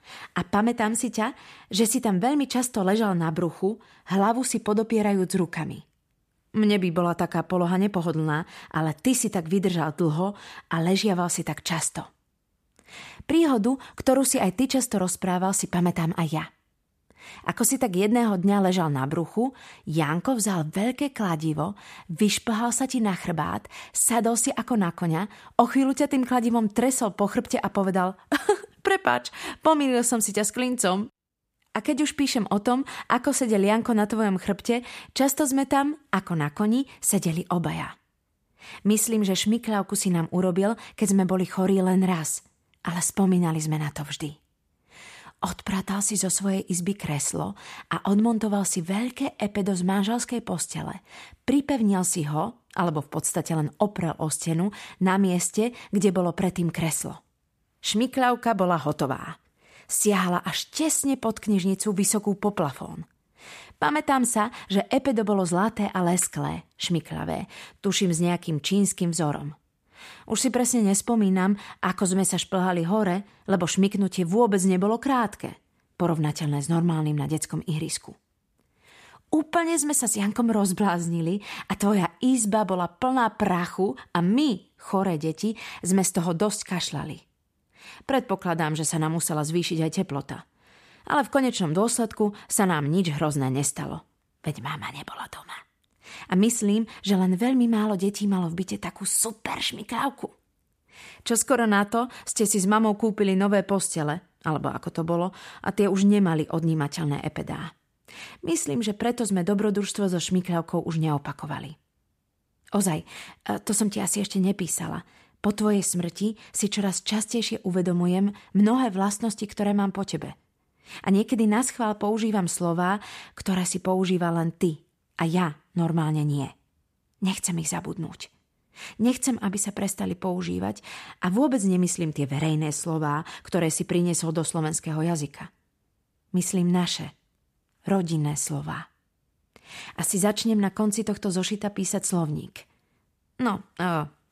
A pamätám si ťa, že si tam veľmi často ležal na bruchu, hlavu si podopierajúc rukami. Mne by bola taká poloha nepohodlná, ale ty si tak vydržal dlho a ležiaval si tak často. Príhodu, ktorú si aj ty často rozprával, si pamätám aj ja. Ako si tak jedného dňa ležal na bruchu, Janko vzal veľké kladivo, vyšplhal sa ti na chrbát, sadol si ako na konia, o chvíľu ťa tým kladivom tresol po chrbte a povedal Prepač, pomýlil som si ťa s klincom. A keď už píšem o tom, ako sedel Janko na tvojom chrbte, často sme tam, ako na koni, sedeli obaja. Myslím, že šmikľavku si nám urobil, keď sme boli chorí len raz, ale spomínali sme na to vždy. Odpratal si zo svojej izby kreslo a odmontoval si veľké epedo z manželskej postele, pripevnil si ho, alebo v podstate len oprel o stenu na mieste, kde bolo predtým kreslo. Šmikľavka bola hotová. Siahla až tesne pod knižnicu vysokú poplafón. Pamätám sa, že epedo bolo zlaté a lesklé, šmikľavé, tuším s nejakým čínskym vzorom. Už si presne nespomínam, ako sme sa šplhali hore, lebo šmiknutie vôbec nebolo krátke, porovnateľné s normálnym na detskom ihrisku. Úplne sme sa s Jankom rozbláznili a tvoja izba bola plná prachu a my, choré deti, sme z toho dosť kašlali. Predpokladám, že sa nám musela zvýšiť aj teplota. Ale v konečnom dôsledku sa nám nič hrozné nestalo, veď máma nebola doma a myslím, že len veľmi málo detí malo v byte takú super šmikávku. Čo skoro na to, ste si s mamou kúpili nové postele, alebo ako to bolo, a tie už nemali odnímateľné epedá. Myslím, že preto sme dobrodružstvo so šmikľavkou už neopakovali. Ozaj, to som ti asi ešte nepísala. Po tvojej smrti si čoraz častejšie uvedomujem mnohé vlastnosti, ktoré mám po tebe. A niekedy na schvál používam slová, ktoré si používa len ty a ja Normálne nie. Nechcem ich zabudnúť. Nechcem, aby sa prestali používať a vôbec nemyslím tie verejné slová, ktoré si priniesol do slovenského jazyka. Myslím naše, rodinné slová. A si začnem na konci tohto zošita písať slovník. No,